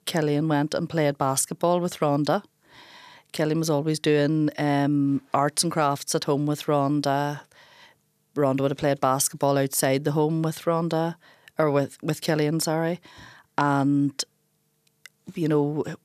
Killian went and played basketball with Rhonda. Killian was always doing um, arts and crafts at home with Rhonda. Rhonda would have played basketball outside the home with Rhonda, or with, with Killian, sorry. And you